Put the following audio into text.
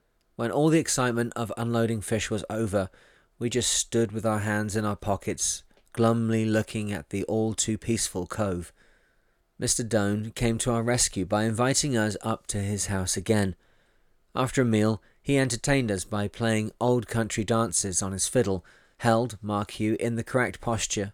when all the excitement of unloading fish was over we just stood with our hands in our pockets glumly looking at the all too peaceful cove mister doane came to our rescue by inviting us up to his house again after a meal he entertained us by playing old country dances on his fiddle held Mark Hugh in the correct posture